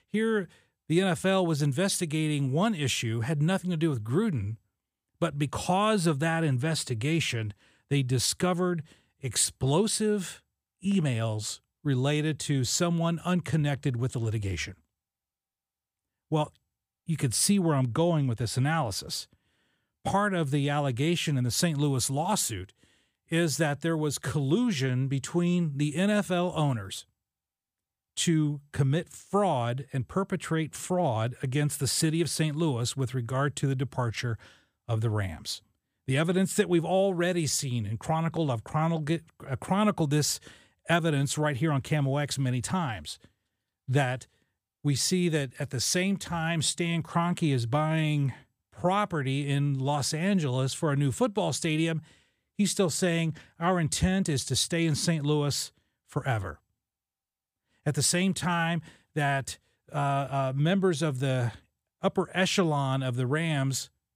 here the NFL was investigating one issue, had nothing to do with Gruden. But because of that investigation, they discovered explosive emails related to someone unconnected with the litigation. Well, You can see where I'm going with this analysis. Part of the allegation in the St. Louis lawsuit is that there was collusion between the NFL owners to commit fraud and perpetrate fraud against the city of St. Louis with regard to the departure of the Rams. The evidence that we've already seen and chronicled, I've chronicled this evidence right here on Camo X many times that. We see that at the same time, Stan Kroenke is buying property in Los Angeles for a new football stadium. He's still saying our intent is to stay in St. Louis forever. At the same time that uh, uh, members of the upper echelon of the Rams